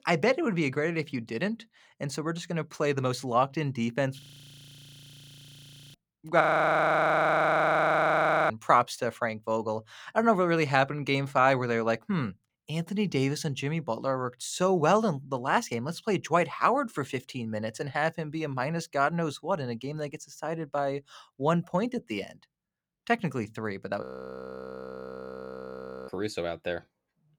I bet it would be a great if you didn't. And so we're just going to play the most locked in defense we've gotta and props to Frank Vogel. I don't know if it really happened in Game Five where they were like, hmm, Anthony Davis and Jimmy Butler worked so well in the last game. Let's play Dwight Howard for fifteen minutes and have him be a minus, God knows what, in a game that gets decided by one point at the end. Technically three, but that was Caruso out there.